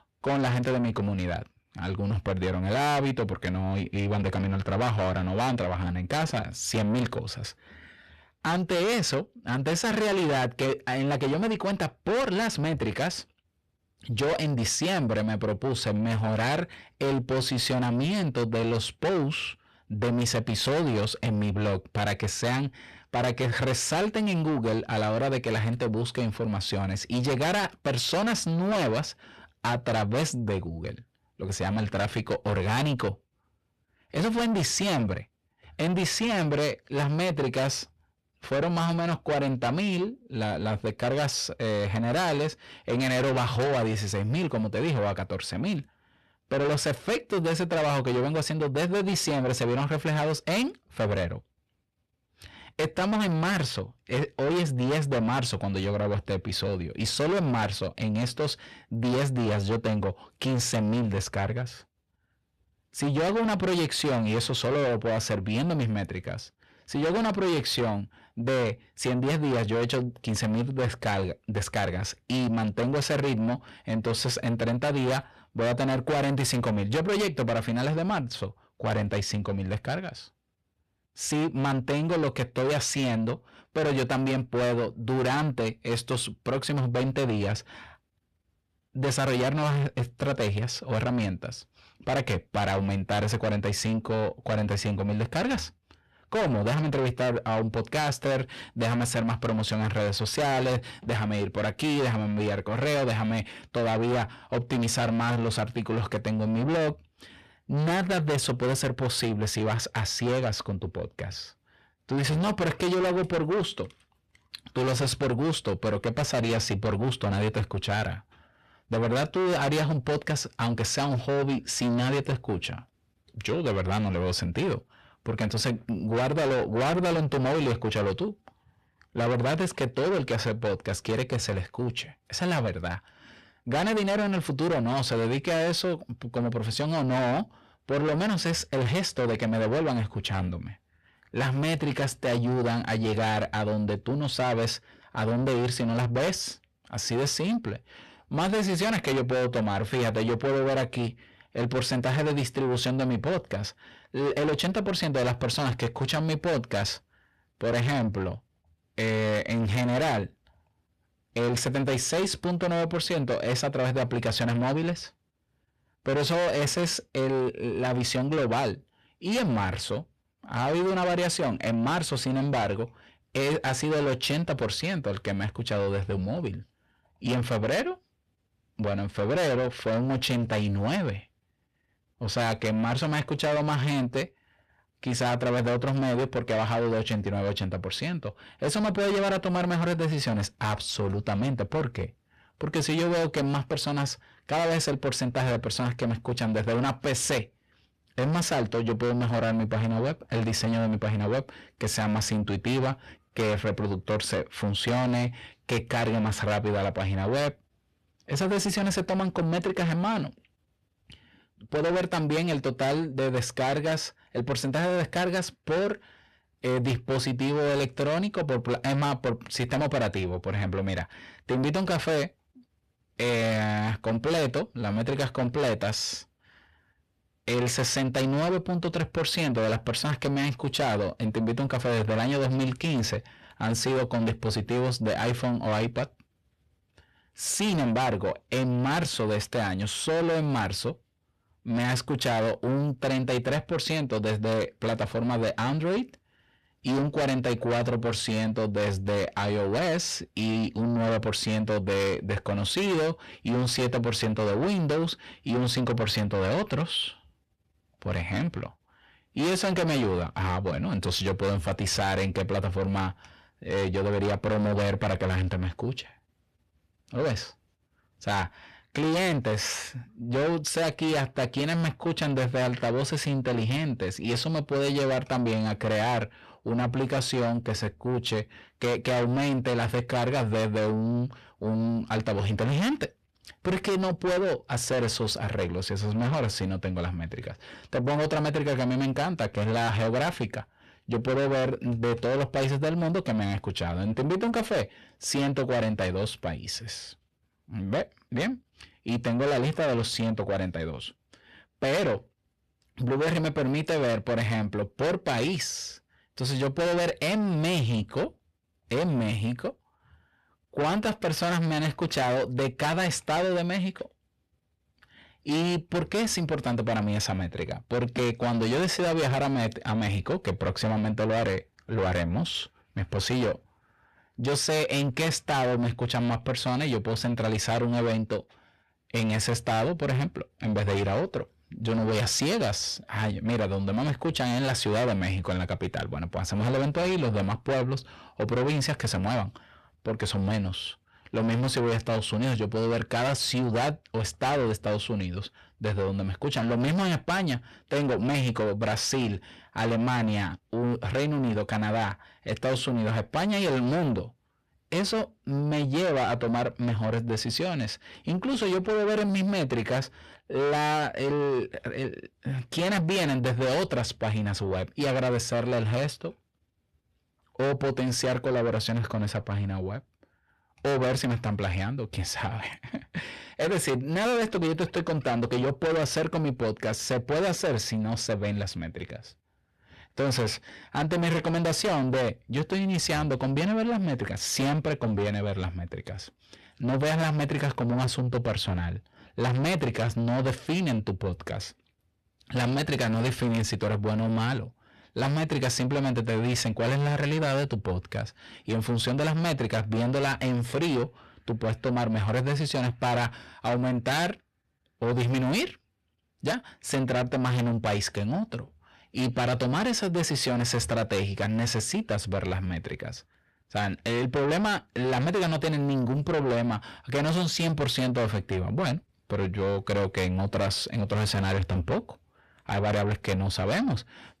con la gente de mi comunidad. Algunos perdieron el hábito porque no iban de camino al trabajo, ahora no van, trabajan en casa, cien mil cosas. Ante eso, ante esa realidad que en la que yo me di cuenta por las métricas, yo en diciembre me propuse mejorar el posicionamiento de los posts de mis episodios en mi blog para que sean para que resalten en Google a la hora de que la gente busque informaciones y llegar a personas nuevas a través de Google, lo que se llama el tráfico orgánico. Eso fue en diciembre. En diciembre las métricas fueron más o menos 40.000 la, las descargas eh, generales, en enero bajó a 16.000, como te dijo o a 14.000. Pero los efectos de ese trabajo que yo vengo haciendo desde diciembre se vieron reflejados en febrero. Estamos en marzo. Es, hoy es 10 de marzo cuando yo grabo este episodio y solo en marzo, en estos 10 días yo tengo 15.000 descargas. Si yo hago una proyección y eso solo lo puedo hacer viendo mis métricas. Si yo hago una proyección de si en 10 días yo he hecho 15.000 descarga, descargas y mantengo ese ritmo, entonces en 30 días voy a tener 45.000. Yo proyecto para finales de marzo 45.000 descargas. Si sí, mantengo lo que estoy haciendo, pero yo también puedo durante estos próximos 20 días desarrollar nuevas estrategias o herramientas. ¿Para qué? Para aumentar ese 45, 45.000 descargas. ¿Cómo? Déjame entrevistar a un podcaster, déjame hacer más promoción en redes sociales, déjame ir por aquí, déjame enviar correo, déjame todavía optimizar más los artículos que tengo en mi blog. Nada de eso puede ser posible si vas a ciegas con tu podcast. Tú dices, no, pero es que yo lo hago por gusto. Tú lo haces por gusto, pero ¿qué pasaría si por gusto nadie te escuchara? ¿De verdad tú harías un podcast, aunque sea un hobby, si nadie te escucha? Yo de verdad no le veo sentido. Porque entonces guárdalo, guárdalo en tu móvil y escúchalo tú. La verdad es que todo el que hace podcast quiere que se le escuche. Esa es la verdad. Gane dinero en el futuro o no, se dedique a eso como profesión o no, por lo menos es el gesto de que me devuelvan escuchándome. Las métricas te ayudan a llegar a donde tú no sabes a dónde ir si no las ves, así de simple. Más decisiones que yo puedo tomar, fíjate, yo puedo ver aquí el porcentaje de distribución de mi podcast, el 80% de las personas que escuchan mi podcast. por ejemplo, eh, en general, el 76.9% es a través de aplicaciones móviles. pero eso ese es el, la visión global. y en marzo ha habido una variación. en marzo, sin embargo, es, ha sido el 80% el que me ha escuchado desde un móvil. y en febrero, bueno, en febrero fue un 89%. O sea que en marzo me ha escuchado más gente, quizás a través de otros medios, porque ha bajado de 89 a 80%. ¿Eso me puede llevar a tomar mejores decisiones? Absolutamente. ¿Por qué? Porque si yo veo que más personas, cada vez el porcentaje de personas que me escuchan desde una PC es más alto, yo puedo mejorar mi página web, el diseño de mi página web, que sea más intuitiva, que el reproductor se funcione, que cargue más rápida la página web. Esas decisiones se toman con métricas en mano. Puedo ver también el total de descargas, el porcentaje de descargas por eh, dispositivo electrónico, por, es más, por sistema operativo, por ejemplo. Mira, Te Invito a un Café eh, completo, las métricas completas. El 69,3% de las personas que me han escuchado en Te Invito a un Café desde el año 2015 han sido con dispositivos de iPhone o iPad. Sin embargo, en marzo de este año, solo en marzo. Me ha escuchado un 33% desde plataformas de Android y un 44% desde iOS y un 9% de desconocido y un 7% de Windows y un 5% de otros, por ejemplo. ¿Y eso en qué me ayuda? Ah, bueno, entonces yo puedo enfatizar en qué plataforma eh, yo debería promover para que la gente me escuche. ¿Lo ves? O sea. Clientes, yo sé aquí hasta quienes me escuchan desde altavoces inteligentes y eso me puede llevar también a crear una aplicación que se escuche, que, que aumente las descargas desde un, un altavoz inteligente. Pero es que no puedo hacer esos arreglos y esas mejoras si no tengo las métricas. Te pongo otra métrica que a mí me encanta, que es la geográfica. Yo puedo ver de todos los países del mundo que me han escuchado. ¿En Te invito a un café? 142 países. ¿Ve? Bien. Y tengo la lista de los 142. Pero Blueberry me permite ver, por ejemplo, por país. Entonces yo puedo ver en México, en México, cuántas personas me han escuchado de cada estado de México. ¿Y por qué es importante para mí esa métrica? Porque cuando yo decida viajar a, Met- a México, que próximamente lo haré, lo haremos, mi esposo y yo, yo sé en qué estado me escuchan más personas y yo puedo centralizar un evento. En ese estado, por ejemplo, en vez de ir a otro, yo no voy a ciegas. Ay, mira, donde más me escuchan es en la ciudad de México, en la capital. Bueno, pues hacemos el evento ahí. Los demás pueblos o provincias que se muevan, porque son menos. Lo mismo si voy a Estados Unidos, yo puedo ver cada ciudad o estado de Estados Unidos desde donde me escuchan. Lo mismo en España. Tengo México, Brasil, Alemania, Reino Unido, Canadá, Estados Unidos, España y el mundo. Eso me lleva a tomar mejores decisiones. Incluso yo puedo ver en mis métricas la, el, el, quienes vienen desde otras páginas web y agradecerle el gesto, o potenciar colaboraciones con esa página web, o ver si me están plagiando, quién sabe. Es decir, nada de esto que yo te estoy contando, que yo puedo hacer con mi podcast, se puede hacer si no se ven ve las métricas entonces ante mi recomendación de yo estoy iniciando conviene ver las métricas siempre conviene ver las métricas no veas las métricas como un asunto personal las métricas no definen tu podcast las métricas no definen si tú eres bueno o malo las métricas simplemente te dicen cuál es la realidad de tu podcast y en función de las métricas viéndola en frío tú puedes tomar mejores decisiones para aumentar o disminuir ya centrarte más en un país que en otro y para tomar esas decisiones estratégicas, necesitas ver las métricas. O sea, el problema, las métricas no tienen ningún problema, que no son 100% efectivas. Bueno, pero yo creo que en, otras, en otros escenarios tampoco. Hay variables que no sabemos.